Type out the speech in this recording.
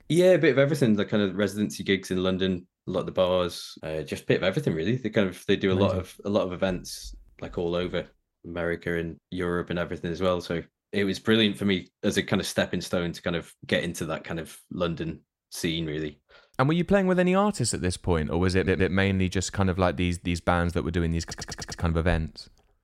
yeah a bit of everything the kind of residency gigs in london a lot of the bars uh, just a bit of everything really they kind of they do a Amazing. lot of a lot of events like all over America and Europe and everything as well. So it was brilliant for me as a kind of stepping stone to kind of get into that kind of London scene, really. And were you playing with any artists at this point, or was it mainly just kind of like these these bands that were doing these kind of events?